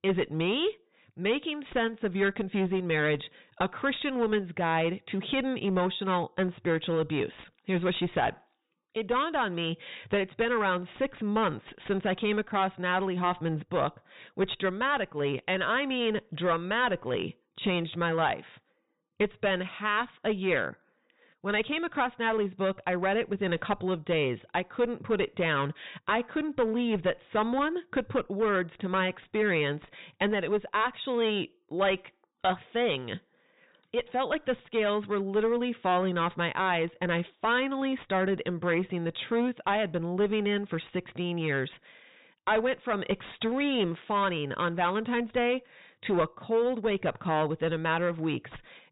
Is It Me? Making sense of your confusing marriage, a Christian woman's guide to hidden emotional and spiritual abuse. Here's what she said. It dawned on me that it's been around six months since I came across Natalie Hoffman's book, which dramatically, and I mean dramatically, changed my life. It's been half a year. When I came across Natalie's book, I read it within a couple of days. I couldn't put it down. I couldn't believe that someone could put words to my experience and that it was actually like a thing. It felt like the scales were literally falling off my eyes, and I finally started embracing the truth I had been living in for 16 years. I went from extreme fawning on Valentine's Day to a cold wake up call within a matter of weeks,